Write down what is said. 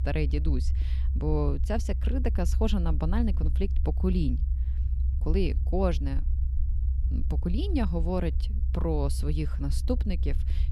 дідусь. Бо ця вся критика схожа на банальний конфлікт поколінь, коли кожне. Покоління говорить про своїх наступників,